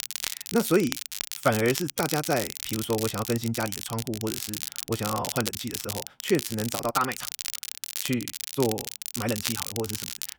。那所以反而是大家在，比如说我想要更新家里的窗户，或者是我想要换冷气的时候，却只能找到大卖场去做买冷气好了，或者是什么的